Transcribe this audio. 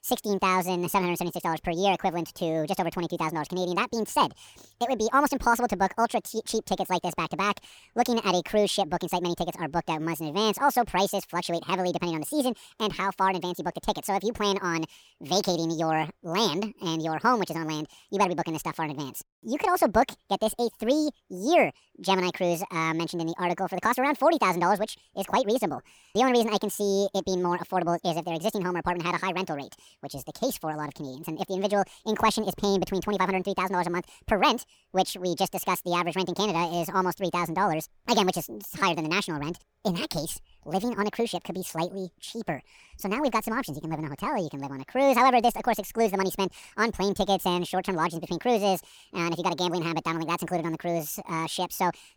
sixteen thousand seven hundred seventy six dollars per year, equivalent to just over twenty two thousand dollars Canadian. That being said, it would be almost impossible to book ultra te- cheap tickets like this back to back looking at a cruise ship booking site, many tickets are booked out months in advance. also, prices fluctuate heavily depending on the season and how far in advance you book the ticket. so if you plan on vacating your land and your home, which is on land, you better be booking this stuff far in advance. you could also book get this a three-year gemini cruise uh, mentioned in the article for the cost of around $40,000, which is quite reasonable. The only reason I can see it being more affordable is if their existing home or apartment had a high rental rate, which is the case for a lot of Canadians. And if the individual in question is paying between $2,500 and $3,000 a month per rent, which we just discussed, the average rent in Canada is almost $3,000, again, which is higher than the national rent. In that case, living on a cruise ship could be slightly cheaper. So now we've got some options. You can live in a hotel. You can live on a cruise. However, this of course excludes the money spent on plane tickets and short-term lodgings between cruises. And if you've got a gambling habit, I don't think that's included on the cruise uh, ship. So